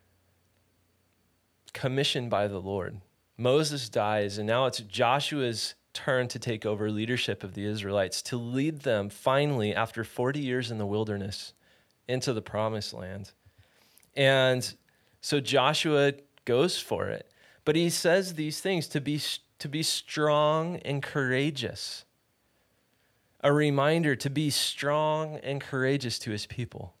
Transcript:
commissioned by the Lord. Moses dies, and now it's Joshua's turn to take over leadership of the Israelites to lead them finally after 40 years in the wilderness into the promised land and so Joshua goes for it but he says these things to be to be strong and courageous a reminder to be strong and courageous to his people